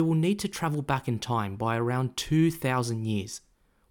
will need to travel back in time by around 2000 years